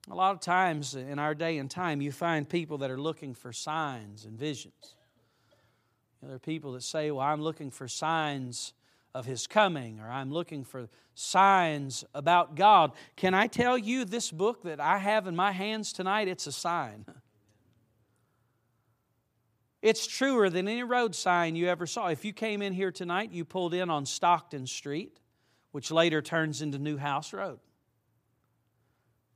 A lot of times in our day and time, you find people that are looking for signs and visions. There are people that say, Well, I'm looking for signs of his coming, or I'm looking for signs about God. Can I tell you this book that I have in my hands tonight? It's a sign. It's truer than any road sign you ever saw. If you came in here tonight, you pulled in on Stockton Street, which later turns into New House Road.